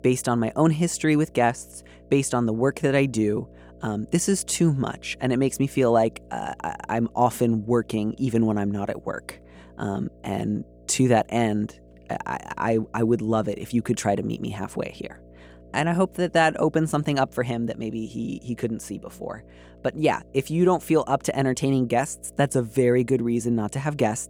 based on my own history with guests, based on the work that I do, um, this is too much. And it makes me feel like uh, I- I'm often working even when I'm not at work. Um, and to that end, I-, I-, I would love it if you could try to meet me halfway here. And I hope that that opens something up for him that maybe he he couldn't see before. But yeah, if you don't feel up to entertaining guests, that's a very good reason not to have